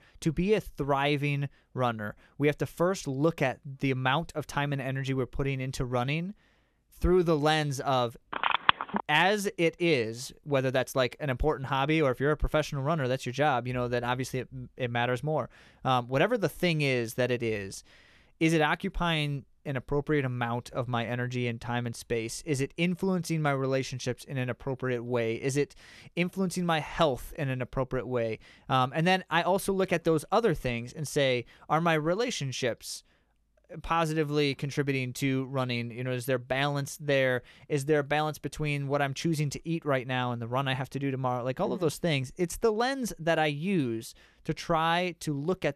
to be a thriving runner, we have to first look at the amount of time and energy we're putting into running through the lens of. As it is, whether that's like an important hobby or if you're a professional runner, that's your job, you know, that obviously it, it matters more. Um, whatever the thing is that it is, is it occupying an appropriate amount of my energy and time and space? Is it influencing my relationships in an appropriate way? Is it influencing my health in an appropriate way? Um, and then I also look at those other things and say, are my relationships positively contributing to running you know is there balance there is there a balance between what i'm choosing to eat right now and the run i have to do tomorrow like all mm-hmm. of those things it's the lens that i use to try to look